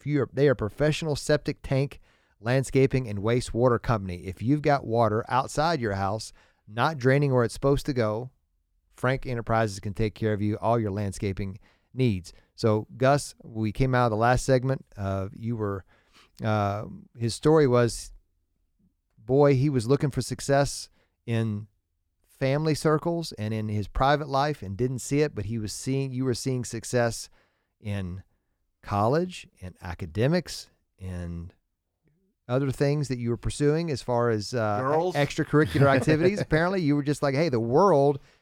you are, they are professional septic tank, landscaping, and wastewater company. If you've got water outside your house not draining where it's supposed to go frank enterprises can take care of you all your landscaping needs so gus we came out of the last segment uh, you were uh, his story was boy he was looking for success in family circles and in his private life and didn't see it but he was seeing you were seeing success in college and academics and other things that you were pursuing as far as uh, extracurricular activities apparently you were just like hey the world